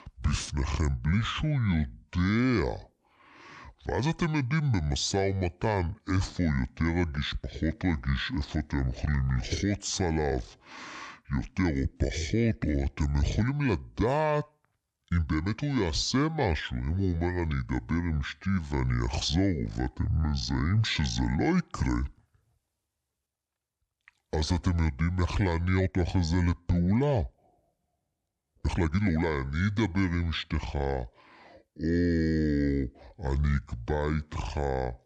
בפניכם בלי שהוא יודע. ואז אתם יודעים במשא ומתן איפה יותר רגיש, פחות רגיש, איפה אתם יכולים ללחוץ עליו יותר או פחות, או אתם יכולים לדעת אם באמת הוא יעשה משהו. אם הוא אומר, אני אדבר עם אשתי ואני אחזור, ואתם מזהים שזה לא יקרה, אז אתם יודעים איך להניע אותו אחרי זה לפעולה. להגיד לו, אולי אני אדבר עם אשתך, או אני אקבע איתך,